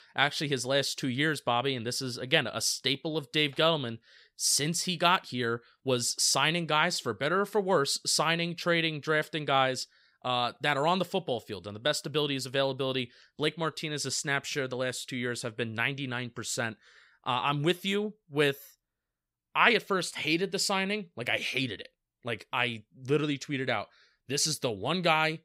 Actually, his last two years, Bobby, and this is again a staple of Dave Gettleman since he got here, was signing guys for better or for worse, signing, trading, drafting guys. Uh, that are on the football field and the best abilities availability. Blake Martinez's snap share the last two years have been 99. percent uh, I'm with you. With I at first hated the signing. Like I hated it. Like I literally tweeted out, "This is the one guy